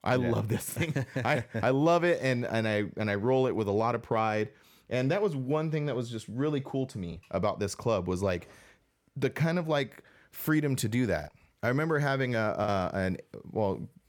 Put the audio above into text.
I yeah. love this thing I I love it and and I and I roll it with a lot of pride and that was one thing that was just really cool to me about this club was like the kind of like freedom to do that I remember having a uh an well